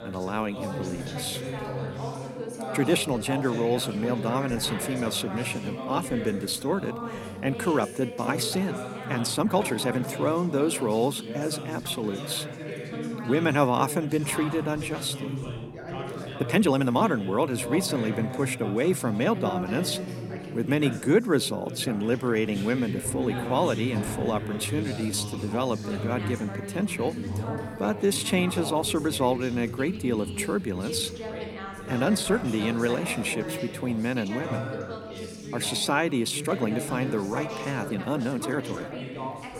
and allowing Him to lead us. Traditional gender roles of male dominance and female submission have often been distorted and corrupted by sin, and some cultures have enthroned those roles as absolutes. Women have often been treated unjustly. The pendulum in the modern world has recently been pushed away from male dominance, with many good results in liberating women to full equality and full opportunities to develop their God given potential. But this change has also resulted in a great deal of turbulence and uncertainty in relationships between men and women. Our society is struggling to find the right path in unknown territory.